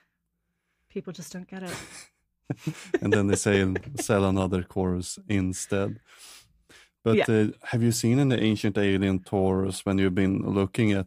people just don't get it and then they say sell, sell another course instead but yeah. uh, have you seen in the ancient alien tours when you've been looking